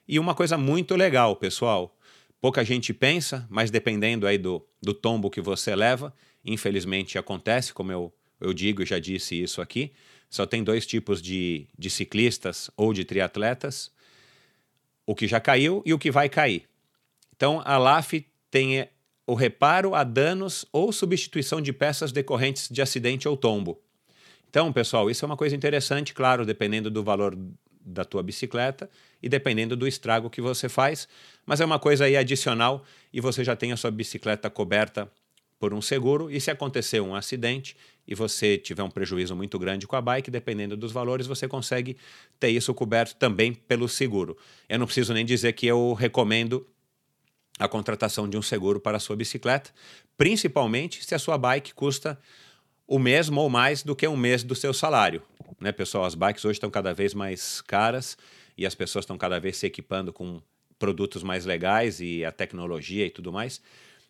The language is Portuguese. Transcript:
E uma coisa muito legal, pessoal, pouca gente pensa, mas dependendo aí do, do tombo que você leva, infelizmente acontece, como eu eu digo e já disse isso aqui, só tem dois tipos de, de ciclistas ou de triatletas: o que já caiu e o que vai cair. Então a LAF tem o reparo a danos ou substituição de peças decorrentes de acidente ou tombo. Então, pessoal, isso é uma coisa interessante, claro, dependendo do valor da tua bicicleta e dependendo do estrago que você faz, mas é uma coisa aí adicional e você já tem a sua bicicleta coberta por um seguro e se acontecer um acidente e você tiver um prejuízo muito grande com a bike, dependendo dos valores, você consegue ter isso coberto também pelo seguro. Eu não preciso nem dizer que eu recomendo a contratação de um seguro para a sua bicicleta, principalmente se a sua bike custa o mesmo ou mais do que um mês do seu salário. Né, pessoal, as bikes hoje estão cada vez mais caras e as pessoas estão cada vez se equipando com produtos mais legais e a tecnologia e tudo mais.